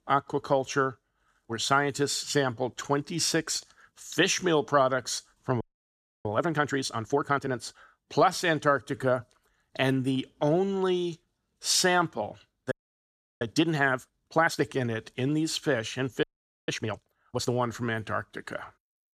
Aquaculture, where scientists sampled 26 fish meal products from 11 countries on four continents plus Antarctica. And the only sample that didn't have plastic in it in these fish and fish meal was the one from Antarctica.